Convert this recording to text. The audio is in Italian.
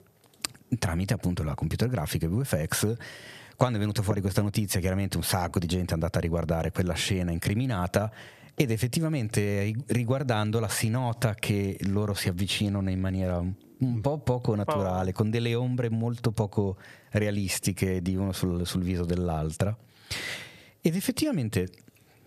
tramite appunto la computer grafica VFX quando è venuto fuori questa notizia, chiaramente un sacco di gente è andata a riguardare quella scena incriminata ed effettivamente, riguardandola, si nota che loro si avvicinano in maniera un po' poco naturale, oh. con delle ombre molto poco realistiche di uno sul, sul viso dell'altra. Ed effettivamente,